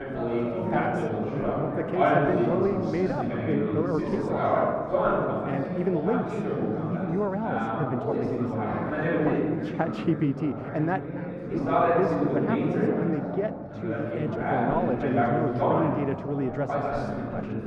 facts of the, of the case have been totally made up and, or, or case law and even links even urls have been totally hallucinated by chat gpt and that it, it basically what happens is that when they get to the edge of their knowledge and there's no training data to really address a specific question